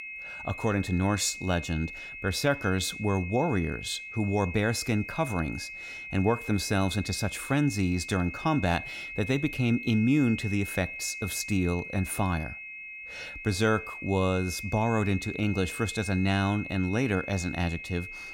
According to Norse legend, berserkers were warriors who wore bearskin coverings and worked themselves into such frenzies during combat that they became immune to the effects of steel and fire. Berserk was borrowed into English first as a noun and later as an adjective